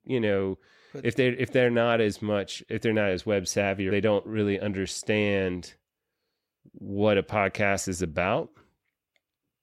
you know but if they if they're not as much if they're not as web savvy, or they don't really understand what a podcast is about,